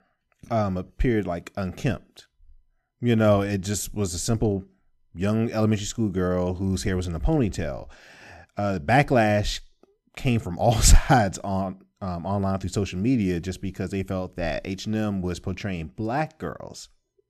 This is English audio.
um, appeared like unkempt. You know, it just was a simple young elementary school girl whose hair was in a ponytail uh, backlash came from all sides on um, online through social media just because they felt that h&m was portraying black girls